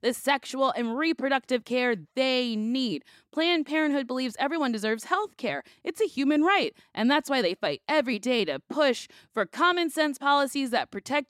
the sexual and reproductive care they need. Planned Parenthood believes everyone deserves health care. It's a human right. And that's why they fight every day to push for common sense policies that